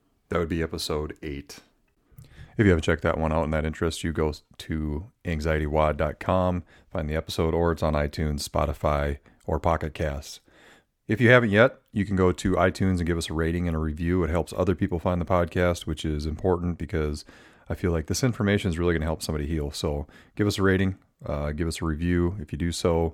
that would be episode 8 if you haven't checked that one out in that interest you go to anxietywad.com find the episode or it's on itunes spotify or pocketcast if you haven't yet, you can go to iTunes and give us a rating and a review. It helps other people find the podcast, which is important because I feel like this information is really going to help somebody heal. So give us a rating, uh, give us a review. If you do so,